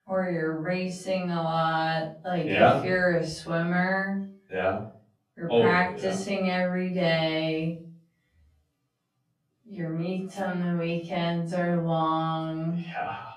or you're racing a lot like yeah. if you're a swimmer, yeah you're oh, practicing yeah. every day, your meets on the weekends are long